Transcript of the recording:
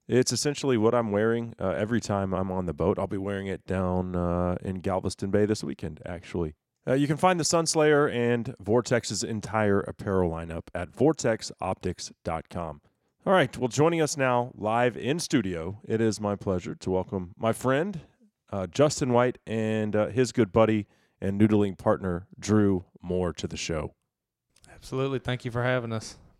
It's essentially what I'm wearing uh, every time I'm on the boat. I'll be wearing it down uh, in Galveston Bay this weekend, actually. Uh, you can find the SunSlayer and Vortex's entire apparel lineup at vortexoptics.com. All right. Well, joining us now live in studio, it is my pleasure to welcome my friend, uh, Justin White, and uh, his good buddy and noodling partner, Drew Moore, to the show. Absolutely. Thank you for having us.